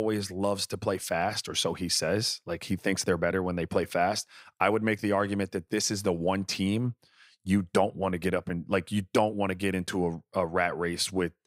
loves to play fast or so he says like he thinks they're better when they play fast i would make the argument that this is the one team you don't want to get up and like you don't want to get into a, a rat race with